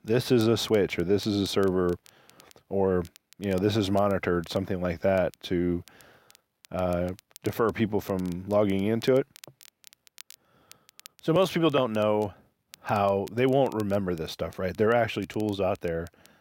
this is a switch or this is a server or you know this is monitored something like that to uh, defer people from logging into it so most people don't know how they won't remember this stuff, right? There are actually tools out there